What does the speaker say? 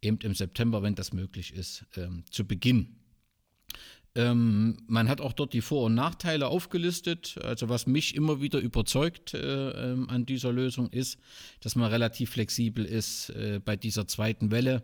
eben im September, wenn das möglich ist, ähm, zu Beginn. Ähm, man hat auch dort die Vor- und Nachteile aufgelistet. Also was mich immer wieder überzeugt äh, äh, an dieser Lösung ist, dass man relativ flexibel ist äh, bei dieser zweiten Welle,